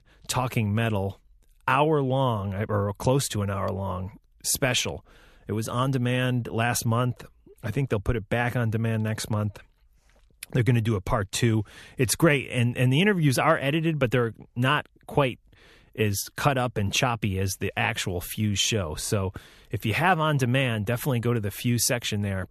talking metal hour long or close to an hour long special it was on demand last month i think they'll put it back on demand next month they're going to do a part 2 it's great and and the interviews are edited but they're not quite is cut up and choppy as the actual Fuse show. So, if you have on demand, definitely go to the Fuse section there